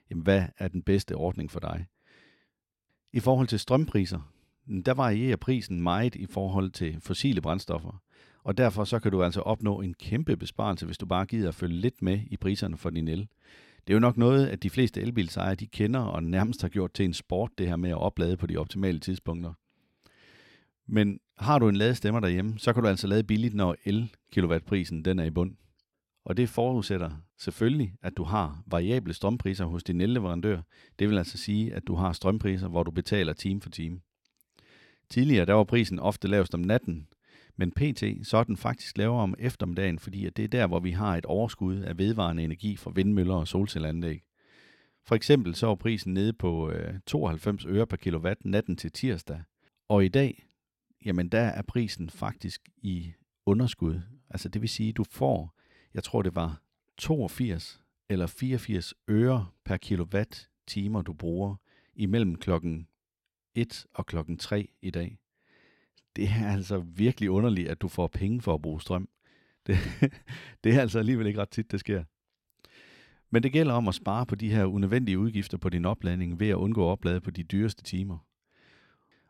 hvad er den bedste ordning for dig. I forhold til strømpriser, der varierer prisen meget i forhold til fossile brændstoffer. Og derfor så kan du altså opnå en kæmpe besparelse, hvis du bare gider at følge lidt med i priserne for din el. Det er jo nok noget, at de fleste elbilsejere de kender og nærmest har gjort til en sport det her med at oplade på de optimale tidspunkter. Men har du en ladestemmer derhjemme, så kan du altså lade billigt, når el kilowattprisen den er i bund. Og det forudsætter selvfølgelig, at du har variable strømpriser hos din elleverandør. Det vil altså sige, at du har strømpriser, hvor du betaler time for time. Tidligere der var prisen ofte lavest om natten, men pt, så er den faktisk laver om eftermiddagen, fordi at det er der, hvor vi har et overskud af vedvarende energi fra vindmøller og solcelleanlæg. For eksempel så er prisen nede på 92 øre per kilowatt natten til tirsdag. Og i dag, jamen der er prisen faktisk i underskud. Altså det vil sige, at du får, jeg tror det var 82 eller 84 øre per kilowatt timer, du bruger imellem klokken 1 og klokken 3 i dag det er altså virkelig underligt, at du får penge for at bruge strøm. Det, det, er altså alligevel ikke ret tit, det sker. Men det gælder om at spare på de her unødvendige udgifter på din opladning ved at undgå at oplade på de dyreste timer.